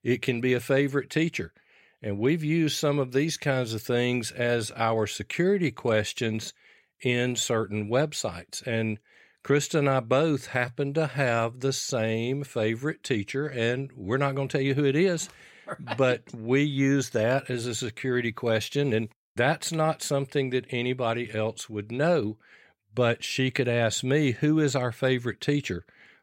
it can be a favorite teacher. And we've used some of these kinds of things as our security questions in certain websites. And Krista and I both happen to have the same favorite teacher, and we're not going to tell you who it is, right. but we use that as a security question. And that's not something that anybody else would know, but she could ask me, who is our favorite teacher?